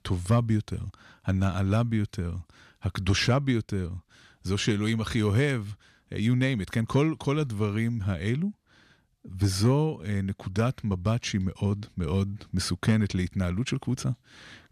ביותר, הנעלה ביותר, הקדושה ביותר, זו שאלוהים הכי אוהב, you name it, כן? כל, כל הדברים האלו. וזו נקודת מבט שהיא מאוד מאוד מסוכנת להתנהלות של קבוצה.